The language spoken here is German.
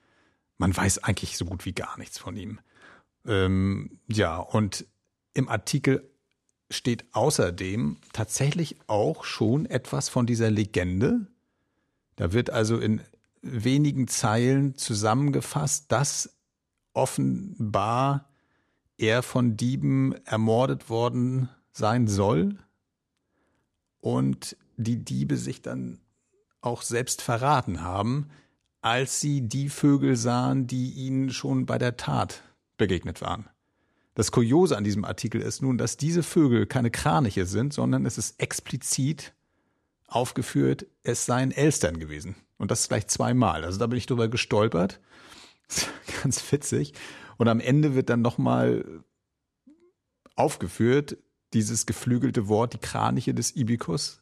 Man weiß eigentlich so gut wie gar nichts von ihm. Ähm, ja, und im Artikel steht außerdem tatsächlich auch schon etwas von dieser Legende. Da wird also in wenigen Zeilen zusammengefasst, dass offenbar er von Dieben ermordet worden sein soll. Und die Diebe sich dann auch selbst verraten haben, als sie die Vögel sahen, die ihnen schon bei der Tat begegnet waren. Das Kuriose an diesem Artikel ist nun, dass diese Vögel keine Kraniche sind, sondern es ist explizit aufgeführt, es seien Elstern gewesen. Und das ist vielleicht zweimal. Also da bin ich drüber gestolpert. Ganz witzig. Und am Ende wird dann nochmal aufgeführt, dieses geflügelte Wort, die Kraniche des Ibikus,